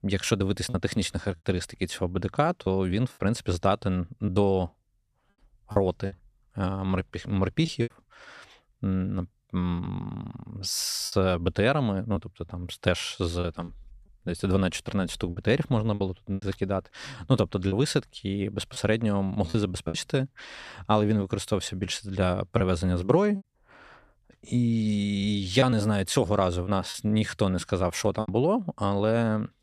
якщо дивитись на технічні характеристики цього БДК, то він, в принципі, здатен до роти. Морпіхів з БТРами, ну тобто там теж з там, десь 12-14 штук БТРів можна було тут не закидати, ну тобто для висадки безпосередньо могли забезпечити, але він використовувся більше для перевезення зброї. І я не знаю цього разу в нас ніхто не сказав, що там було. Але